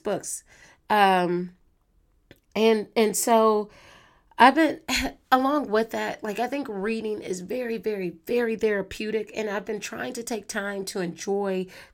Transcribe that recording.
books. Um and and so I've been along with that. Like I think reading is very very very therapeutic and I've been trying to take time to enjoy